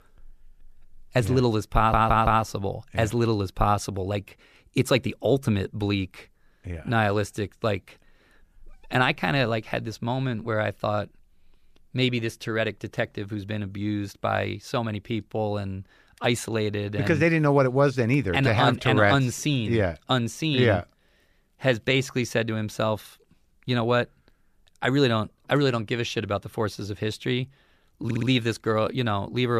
as yeah. little as possible yeah. as little as possible like it's like the ultimate bleak yeah. nihilistic like and i kind of like had this moment where i thought maybe this turetic detective who's been abused by so many people and Isolated because and, they didn't know what it was then either, and, to have un, and unseen, yeah. unseen, yeah. has basically said to himself, "You know what? I really don't. I really don't give a shit about the forces of history. Leave this girl. You know, leave her